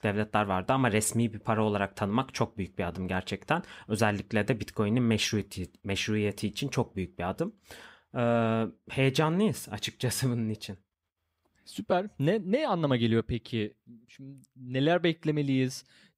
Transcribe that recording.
devletler vardı ama resmi bir para olarak tanımak çok büyük bir adım gerçekten. Özellikle de Bitcoin'in meşruiyeti için çok büyük bir adım. Heyecanlıyız açıkçası bunun için. Süper. Ne ne anlama geliyor peki? Şimdi neler beklemeliyiz?